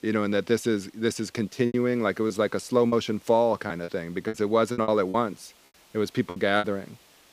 you know and that this is this is continuing like it was like a slow motion fall kind of thing because it wasn't all at once it was people gathering